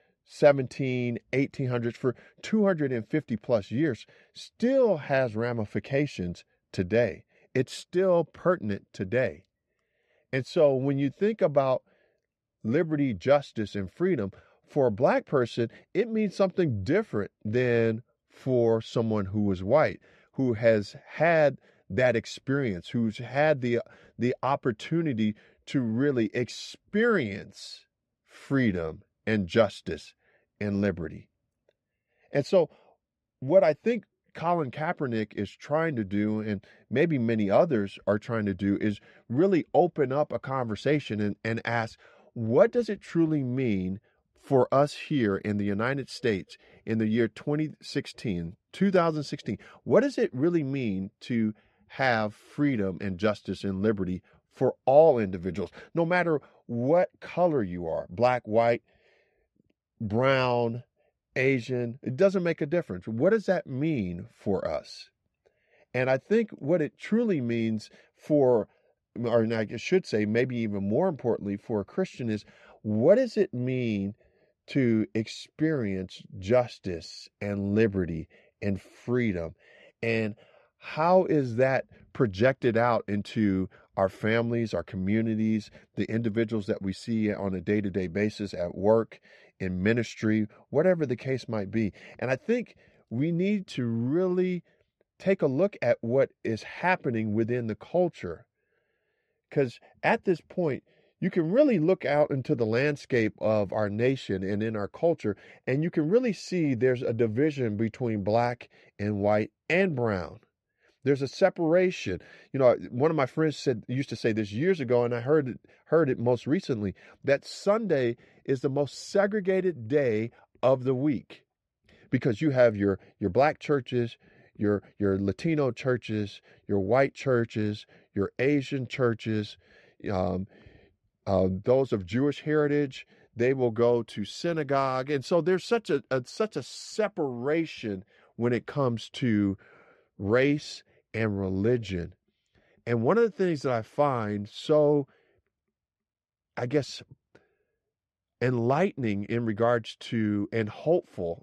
17, 1800s for 250 plus years still has ramifications today. It's still pertinent today. And so when you think about liberty, justice, and freedom for a black person, it means something different than for someone who was white, who has had that experience, who's had the, the opportunity to really experience freedom and justice. And liberty. And so, what I think Colin Kaepernick is trying to do, and maybe many others are trying to do, is really open up a conversation and, and ask what does it truly mean for us here in the United States in the year 2016, 2016? What does it really mean to have freedom and justice and liberty for all individuals, no matter what color you are, black, white? Brown, Asian, it doesn't make a difference. What does that mean for us? And I think what it truly means for, or I should say, maybe even more importantly for a Christian is what does it mean to experience justice and liberty and freedom? And how is that projected out into our families, our communities, the individuals that we see on a day to day basis at work, in ministry, whatever the case might be? And I think we need to really take a look at what is happening within the culture. Because at this point, you can really look out into the landscape of our nation and in our culture, and you can really see there's a division between black and white and brown. There's a separation, you know. One of my friends said used to say this years ago, and I heard it, heard it most recently. That Sunday is the most segregated day of the week, because you have your, your black churches, your your Latino churches, your white churches, your Asian churches, um, uh, those of Jewish heritage. They will go to synagogue, and so there's such a, a such a separation when it comes to race. And religion, and one of the things that I find so, I guess, enlightening in regards to and hopeful